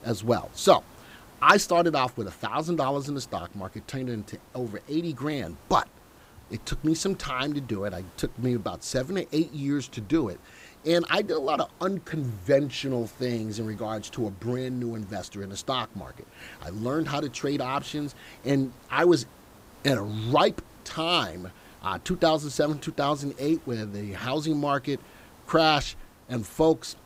as well. So, i started off with $1000 in the stock market, turned it into over 80 grand, but it took me some time to do it. it took me about seven or eight years to do it. and i did a lot of unconventional things in regards to a brand new investor in the stock market. i learned how to trade options. and i was at a ripe time, 2007-2008, uh, where the housing market crashed, and folks,